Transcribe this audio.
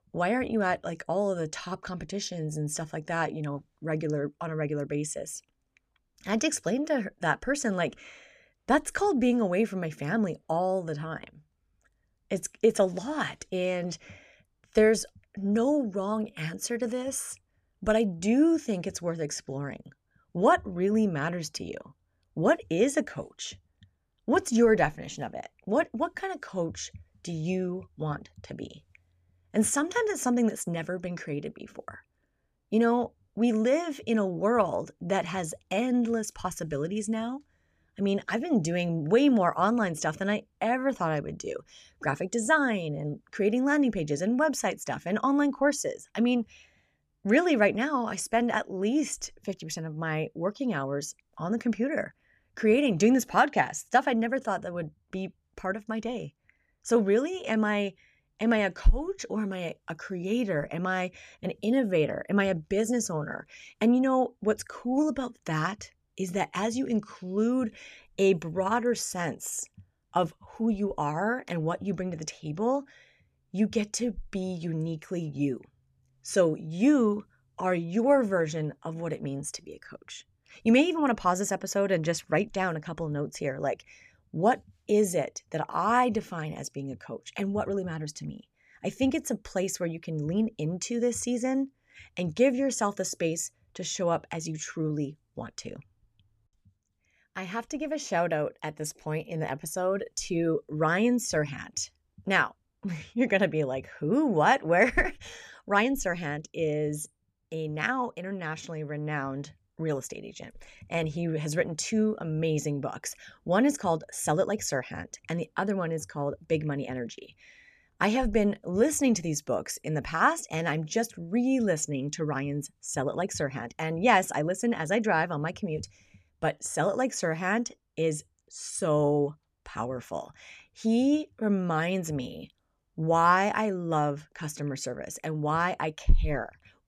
why aren't you at like all of the top competitions and stuff like that, you know, regular on a regular basis? I had to explain to that person like that's called being away from my family all the time. It's it's a lot and there's no wrong answer to this, but I do think it's worth exploring. What really matters to you? What is a coach? What's your definition of it? What what kind of coach do you want to be? And sometimes it's something that's never been created before. You know, we live in a world that has endless possibilities now. I mean, I've been doing way more online stuff than I ever thought I would do graphic design and creating landing pages and website stuff and online courses. I mean, really, right now, I spend at least 50% of my working hours on the computer, creating, doing this podcast, stuff I'd never thought that would be part of my day. So, really, am I? Am I a coach or am I a creator? Am I an innovator? Am I a business owner? And you know what's cool about that is that as you include a broader sense of who you are and what you bring to the table, you get to be uniquely you. So you are your version of what it means to be a coach. You may even want to pause this episode and just write down a couple of notes here like what is it that I define as being a coach and what really matters to me? I think it's a place where you can lean into this season and give yourself the space to show up as you truly want to. I have to give a shout out at this point in the episode to Ryan Serhant. Now you're gonna be like, who what? Where Ryan Serhant is a now internationally renowned, Real estate agent. And he has written two amazing books. One is called Sell It Like Sir and the other one is called Big Money Energy. I have been listening to these books in the past and I'm just re listening to Ryan's Sell It Like Sir And yes, I listen as I drive on my commute, but Sell It Like Sir is so powerful. He reminds me why I love customer service and why I care.